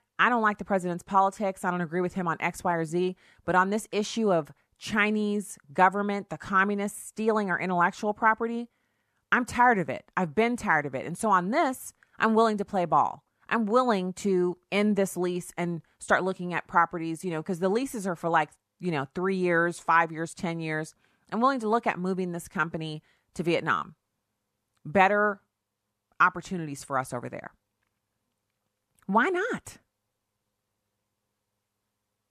I don't like the president's politics. I don't agree with him on X, Y, or Z. But on this issue of Chinese government, the communists stealing our intellectual property, I'm tired of it. I've been tired of it. And so on this, I'm willing to play ball. I'm willing to end this lease and start looking at properties, you know, because the leases are for like, you know, three years, five years, 10 years. I'm willing to look at moving this company to Vietnam. Better opportunities for us over there. Why not?